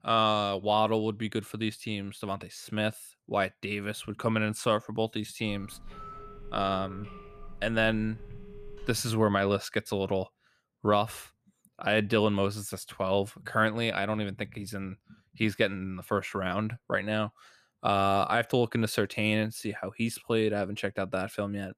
Uh Waddle would be good for these teams. Devontae Smith, Wyatt Davis would come in and start for both these teams. Um and then this is where my list gets a little rough. I had Dylan Moses as 12 currently I don't even think he's in he's getting in the first round right now. Uh, I have to look into certain and see how he's played. I haven't checked out that film yet.